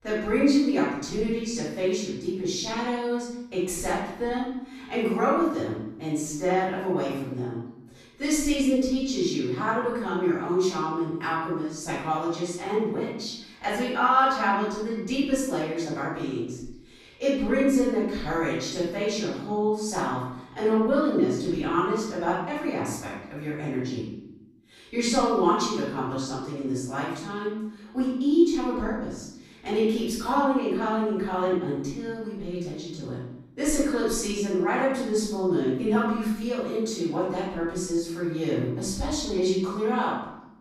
that brings you the opportunities to face your deepest shadows accept them and grow with them instead of away from them. This season teaches you how to become your own shaman, alchemist, psychologist and witch as we all travel to the deepest layers of our beings. It brings in the courage to face your whole self and a willingness to be honest about every aspect of your energy. Your soul wants you to accomplish something in this lifetime. We each have a purpose, and it keeps calling and calling and calling until we pay attention to it. This eclipse season, right up to this full moon, can help you feel into what that purpose is for you, especially as you clear up